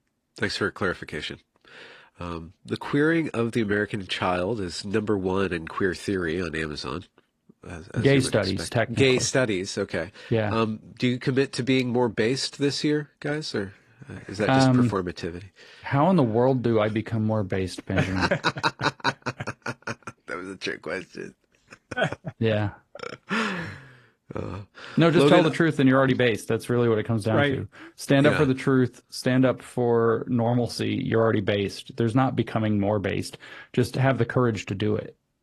Thanks for your clarification. Um, the querying of the American child is number one in queer theory on Amazon. As, as Gay studies, technically. Gay studies. Okay. Yeah. Um, do you commit to being more based this year, guys, or is that just um, performativity? How in the world do I become more based, Benjamin? that was a trick question. Yeah. Uh, no, just Logan, tell the truth, and you're already based. That's really what it comes down right? to. Stand yeah. up for the truth. Stand up for normalcy. You're already based. There's not becoming more based. Just have the courage to do it.